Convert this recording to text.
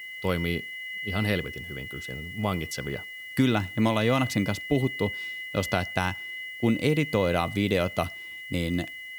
toimii ihan helvetin hyvin kyllä siinä, vangitsevia. Kyllä, ja me ollaan Joonaksen kanssa puhuttu josta, että kun editoidaan videota, niin